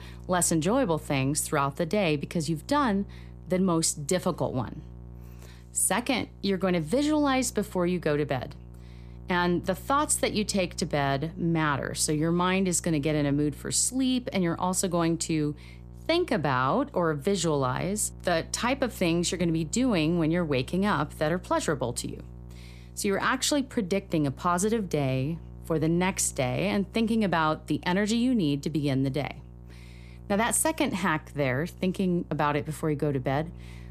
less enjoyable things throughout the day because you've done the most difficult one. Second, you're going to visualize before you go to bed. And the thoughts that you take to bed matter. So your mind is going to get in a mood for sleep, and you're also going to think about or visualize the type of things you're going to be doing when you're waking up that are pleasurable to you. So, you're actually predicting a positive day for the next day and thinking about the energy you need to begin the day. Now, that second hack there, thinking about it before you go to bed,